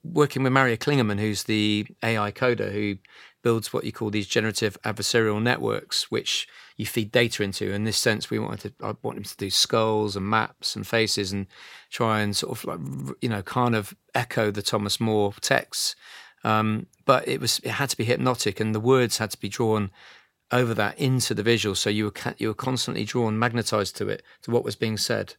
working with Maria Klingerman, who's the AI coder, who builds what you call these generative adversarial networks, which you feed data into. In this sense, we wanted to, I want him to do skulls and maps and faces and try and sort of like, you know, kind of echo the Thomas More texts. Um, but it was, it had to be hypnotic and the words had to be drawn. Over that into the visual. So you were, you were constantly drawn, magnetized to it, to what was being said,